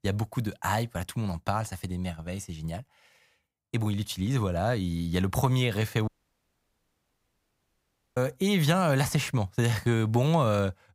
il y a beaucoup de hype, voilà, tout le monde en parle, ça fait des merveilles, c'est génial. Et bon, il l'utilise, voilà, il y a le premier effet « waouh il euh, vient l'assèchement. C'est-à-dire que, bon, euh, euh,